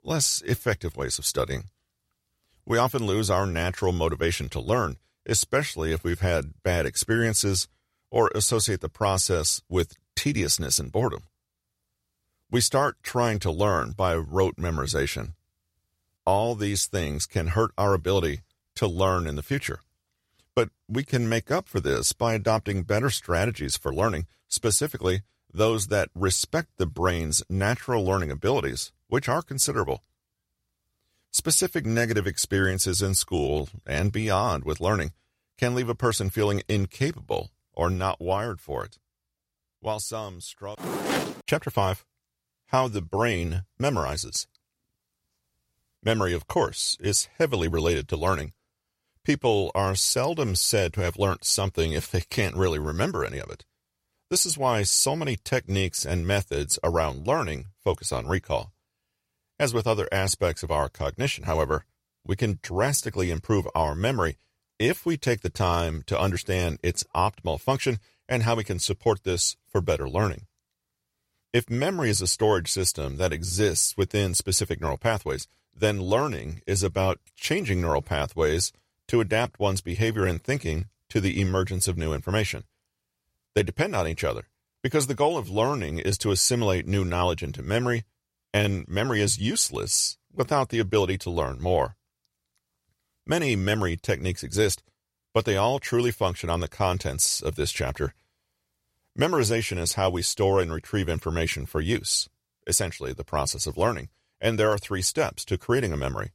less effective ways of studying. We often lose our natural motivation to learn, especially if we've had bad experiences or associate the process with tediousness and boredom. We start trying to learn by rote memorization. All these things can hurt our ability to learn in the future. But we can make up for this by adopting better strategies for learning, specifically those that respect the brain's natural learning abilities, which are considerable. Specific negative experiences in school and beyond with learning can leave a person feeling incapable or not wired for it. While some struggle. Chapter 5 how the brain memorizes memory of course is heavily related to learning people are seldom said to have learnt something if they can't really remember any of it this is why so many techniques and methods around learning focus on recall as with other aspects of our cognition however we can drastically improve our memory if we take the time to understand its optimal function and how we can support this for better learning if memory is a storage system that exists within specific neural pathways, then learning is about changing neural pathways to adapt one's behavior and thinking to the emergence of new information. They depend on each other because the goal of learning is to assimilate new knowledge into memory, and memory is useless without the ability to learn more. Many memory techniques exist, but they all truly function on the contents of this chapter. Memorization is how we store and retrieve information for use, essentially the process of learning, and there are three steps to creating a memory.